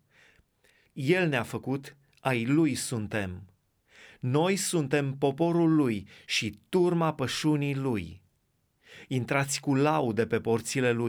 El ne-a făcut, ai Lui suntem. Noi suntem poporul Lui și turma pășunii Lui. Intrați cu laude pe porțile